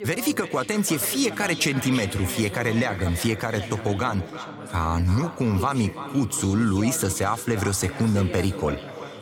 Verifică cu atenție fiecare centimetru, fiecare leagă, fiecare topogan, ca nu cumva micuțul lui să se afle vreo secundă în pericol.